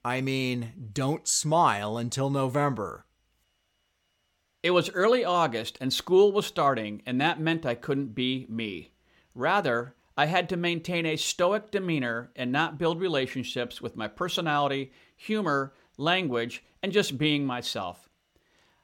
I mean, don't smile until November. It was early August and school was starting and that meant I couldn't be me. Rather, I had to maintain a stoic demeanor and not build relationships with my personality, humor, language, and just being myself.